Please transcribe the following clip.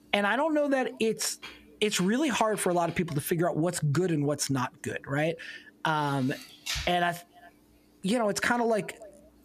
And I don't know that it's it's really hard for a lot of people to figure out what's good and what's not good, right? Um and I you know, it's kind of like